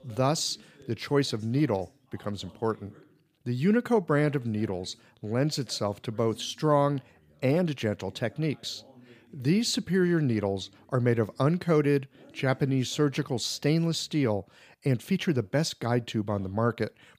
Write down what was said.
Thus, the choice of needle becomes important. The Unico brand of needles lends itself to both strong and gentle techniques. These superior needles are made of uncoated Japanese surgical stainless steel and feature the best guide tube on the market